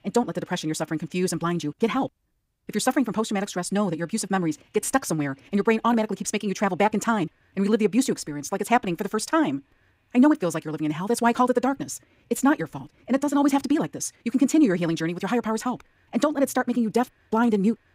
And don't let the depression you're suffering confuse and blind you. Get help. If you're suffering from post traumatic stress, know that your abusive memories get stuck somewhere and your brain automatically keeps making you travel back in time and relive the abuse you experienced like it's happening for the first time. I know it feels like you're living in hell. That's why I called it the darkness. It's not your fault, and it doesn't always have to be like this. You can continue your healing journey with your higher power's help. And don't let it start making you deaf, blind, and mute